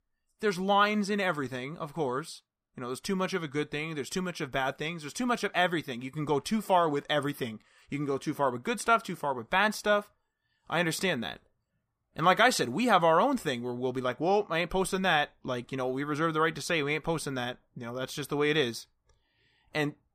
There's lines in everything, of course. You know, there's too much of a good thing. There's too much of bad things. There's too much of everything. You can go too far with everything. You can go too far with good stuff, too far with bad stuff. I understand that. And like I said, we have our own thing where we'll be like, well, I ain't posting that. Like, you know, we reserve the right to say we ain't posting that. You know, that's just the way it is. And